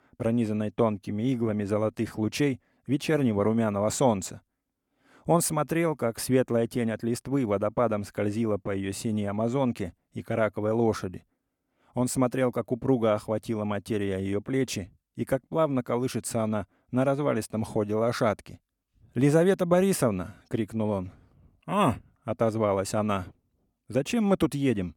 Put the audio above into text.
пронизанной тонкими иглами золотых лучей вечернего румяного солнца. Он смотрел, как светлая тень от листвы водопадом скользила по ее синей амазонке и караковой лошади. Он смотрел, как упруга охватила материя ее плечи, и как плавно колышется она на развалистом ходе лошадки. «Лизавета Борисовна!» — крикнул он. «А!» — отозвалась она. «Зачем мы тут едем?»